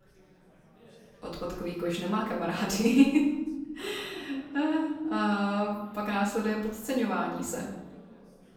odpadkový koš nemá kamarády. A pak následuje podceňování se.